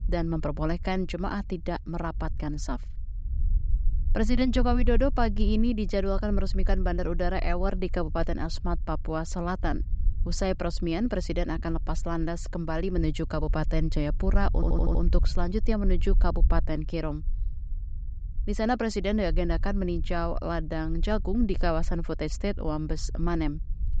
dan memperbolehkan jemaah tidak merapatkan saf. Presiden Joko Widodo pagi ini dijadwalkan meresmikan Bandar Udara Ewer di Kabupaten Asmat, Papua Selatan. Usai peresmian, Presiden akan lepas landas kembali menuju Kabupaten Jayapura untuk selanjutnya menuju Kabupaten Kerong. Di sana Presiden diagendakan meninjau ladang jagung di kawasan Food state Wambes Manem.